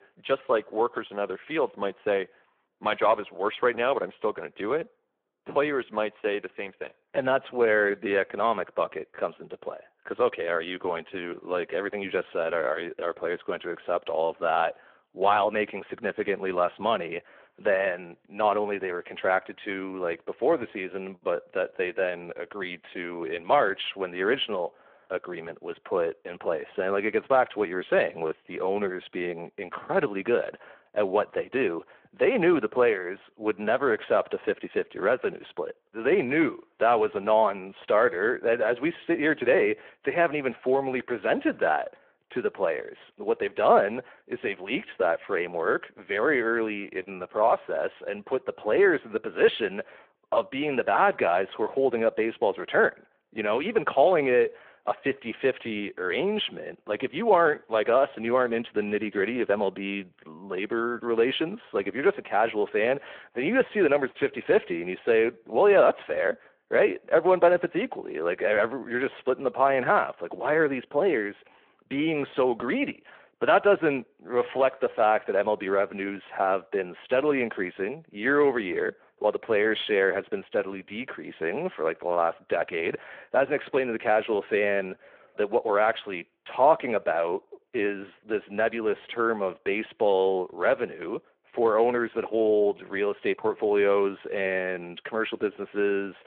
just like workers in other fields might say, my job is worse right now, but I'm still going to do it. Players might say the same thing, and that's where the economic bucket comes into play. Because okay, are you going to like everything you just said? Are, are are players going to accept all of that while making significantly less money than not only they were contracted to like before the season, but that they then agreed to in March when the original agreement was put in place? And like it gets back to what you were saying with the owners being incredibly good. At what they do, they knew the players would never accept a 50 50 revenue split. They knew that was a non starter. As we sit here today, they haven't even formally presented that to the players. What they've done is they've leaked that framework very early in the process and put the players in the position of being the bad guys who are holding up baseball's return. You know, even calling it. A 50 50 arrangement. Like, if you aren't like us and you aren't into the nitty gritty of MLB labor relations, like, if you're just a casual fan, then you just see the numbers 50 50 and you say, well, yeah, that's fair, right? Everyone benefits equally. Like, every, you're just splitting the pie in half. Like, why are these players being so greedy? But that doesn't reflect the fact that MLB revenues have been steadily increasing year over year. While the player's share has been steadily decreasing for like the last decade, that doesn't explain to the casual fan that what we're actually talking about is this nebulous term of baseball revenue for owners that hold real estate portfolios and commercial businesses.